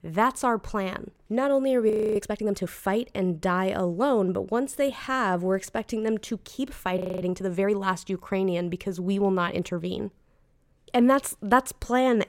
That's our plan. Not only are we expecting them to fight and die alone, but once they have, we're expecting them to keep fighting to the very last Ukrainian because we will not intervene. And that's that's plan